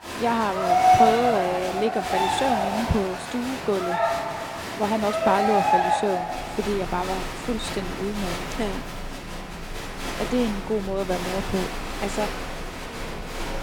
Jeg har jo prøvet at ligge og falde i søvn inde på stuegulvet, hvor han også bare lå og falde i søvn, fordi jeg bare var fuldstændig udmattet. Ja. Det er det en god måde at være mor på? Altså,